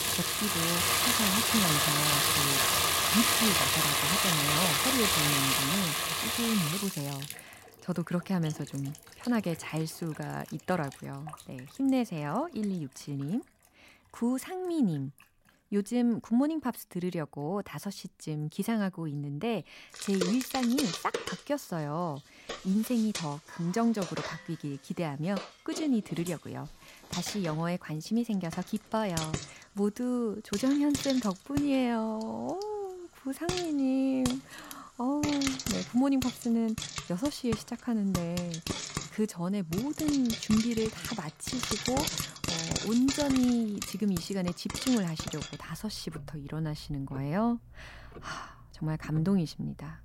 걷기도 살살 하시면서 그 브릿지 자세라고 하잖아요. 허리에 좋은 운동을 좀 꾸준히 해보세요. 저도 그렇게 하면서 좀 편하게 잘 수가 있더라고요. 네, 힘내세요. 1267님. 구상미님. 요즘 굿모닝 팝스 들으려고 5시쯤 기상하고 있는데 제 일상이 싹 바뀌었어요. 인생이 더 긍정적으로 바뀌길 기대하며 꾸준히 들으려고요. 다시 영어에 관심이 생겨서 기뻐요. 모두 조정현 쌤 덕분이에요. 오, 구상미님. 오, 네, 굿모닝 팝스는 6시에 시작하는데. 그 전에 모든 준비를 다 마치시고, 어, 온전히 지금 이 시간에 집중을 하시려고 5시부터 일어나시는 거예요. 아, 정말 감동이십니다.